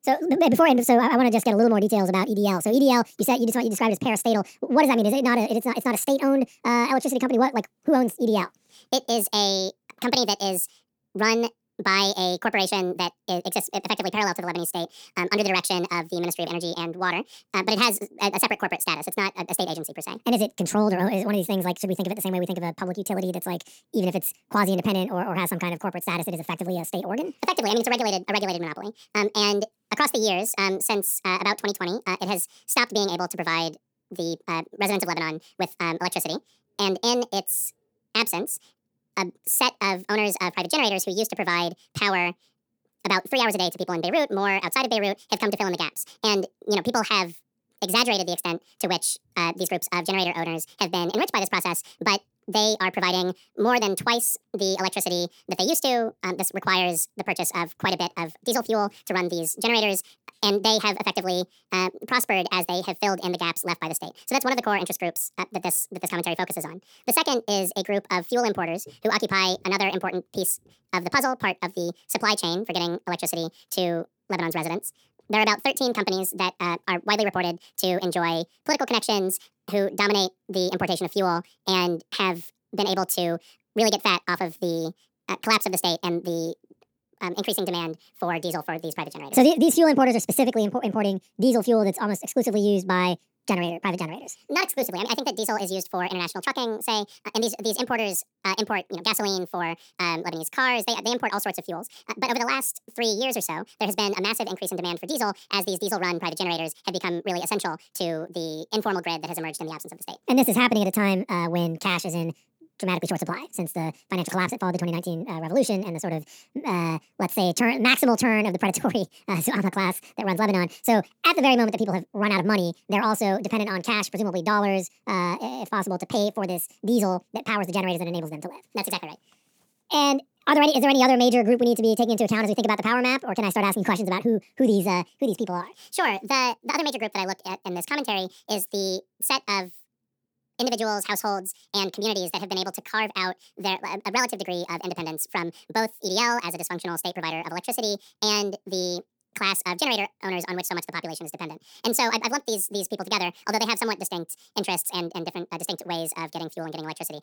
So b- before and so I, I want to just get a little more details about EDL. So EDL, you said you just want, you described it as parastatal. What does that mean? Is it not a? It's not. It's not a state-owned uh electricity company. What like who owns EDL? It is a company that is run by a corporation that is, exists effectively parallel to the Lebanese state, um, under the direction of the Ministry of Energy and Water. Uh, but it has a, a separate corporate status. It's not a, a state agency per se. And is it controlled, or is it one of these things like should we think of it the same way we think of a public utility? That's like, even if it's quasi independent or or has some kind of corporate status, it is effectively a state organ. Effectively, I mean, it's a regulated a regulated monopoly. Um, and across the years um, since uh, about 2020, uh, it has stopped being able to provide. The uh, residents of Lebanon with um, electricity, and in its absence, a set of owners of private generators who used to provide power about three hours a day to people in Beirut, more outside of Beirut, have come to fill in the gaps. And you know, people have exaggerated the extent to which. Uh, these groups of generator owners have been enriched by this process, but they are providing more than twice the electricity that they used to. Um, this requires the purchase of quite a bit of diesel fuel to run these generators, and they have effectively. Uh, prospered as they have filled in the gaps left by the state. So that's one of the core interest groups uh, that this that this commentary focuses on. The second is a group of fuel importers who occupy another important piece of the puzzle, part of the supply chain for getting electricity to Lebanon's residents. There are about thirteen companies that uh, are widely reported to enjoy political connections. Who dominate the importation of fuel and have been able to really get fat off of the uh, collapse of the state and the um, increasing demand for diesel for these private generators? So the, these fuel importers are specifically impor- importing diesel fuel that's almost exclusively used by. Generator, private generators, not exclusively. I mean, I think that diesel is used for international trucking, say, uh, and these these importers uh, import, you know, gasoline for. Um, Lebanese cars. They they import all sorts of fuels, uh, but over the last three years or so, there has been a massive increase in demand for diesel as these diesel run private generators have become really essential to the informal grid that has emerged in the absence of the state. And this is happening at a time uh, when cash is in dramatically short supply since the financial collapse that followed the 2019 uh, revolution and the sort of. Uh, Let's say, turn maximal turn of the predatory Su'ama uh, class that runs Lebanon. So, at the very moment that people have run out of money, they're also dependent on cash, presumably dollars, uh, if possible, to pay for this diesel that powers the generators and enables them to live. That's exactly right. And are there any is there any other major group we need to be taking into account as we think about the power map or can I start asking questions about who who these uh who these people are? Sure, the the other major group that I look at in this commentary is the set of individuals, households, and communities that have been able to carve out their a relative degree of independence from both EDL as a dysfunctional state provider of electricity and the class of generator Owners on which so much of the population is dependent. And so I've, I've lumped these, these people together, although they have somewhat distinct interests and, and different, uh, distinct ways of getting fuel and getting electricity.